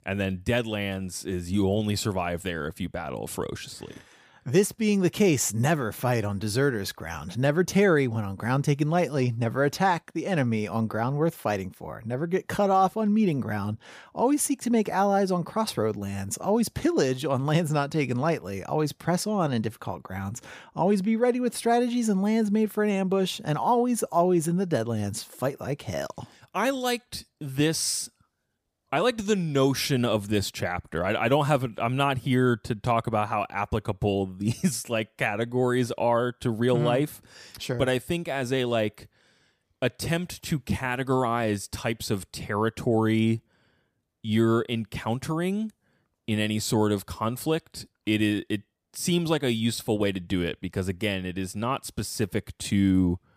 and then dead lands is you only survive there if you battle ferociously. This being the case, never fight on deserters' ground, never tarry when on ground taken lightly, never attack the enemy on ground worth fighting for, never get cut off on meeting ground, always seek to make allies on crossroad lands, always pillage on lands not taken lightly, always press on in difficult grounds, always be ready with strategies and lands made for an ambush, and always, always in the Deadlands, fight like hell. I liked this i liked the notion of this chapter i, I don't have a, i'm not here to talk about how applicable these like categories are to real uh, life Sure. but i think as a like attempt to categorize types of territory you're encountering in any sort of conflict it is it seems like a useful way to do it because again it is not specific to